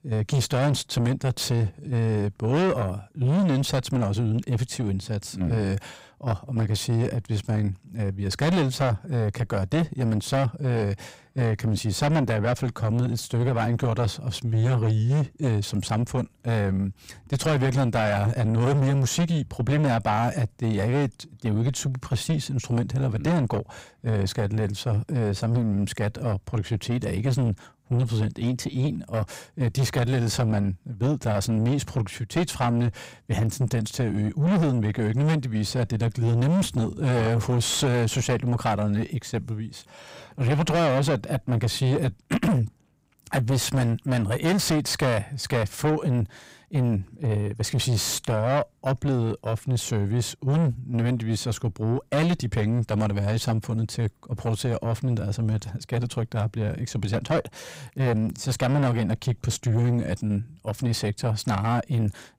øh, give større instrumenter til øh, både at yde indsats, men også yde en effektiv indsats. Mm. Øh, og, og man kan sige, at hvis man øh, via skattelægelse øh, kan gøre det, jamen så... Øh, kan man sige, så er man da i hvert fald kommet et stykke af vejen gjort os, os mere rige øh, som samfund. Øh, det tror jeg virkelig, at der er, er noget mere musik i. Problemet er bare, at det er ikke et, et super præcist instrument heller, hvad det angår. Øh, Skattelættelser øh, sammenhæng med skat og produktivitet er ikke sådan 100% en til en, og øh, de som man ved, der er sådan mest produktivitetsfremmende, vil have en tendens til at øge uligheden, hvilket jo ikke nødvendigvis er det, der glider nemmest ned øh, hos øh, Socialdemokraterne eksempelvis. Og derfor tror jeg også, at, at man kan sige, at, at, hvis man, man reelt set skal, skal få en, en hvad skal vi sige, større oplevet offentlig service, uden nødvendigvis at skulle bruge alle de penge, der måtte være i samfundet til at producere offentligt, altså med et skattetryk, der bliver eksorbitant højt, øh, så skal man nok ind og kigge på styring af den offentlige sektor, snarere end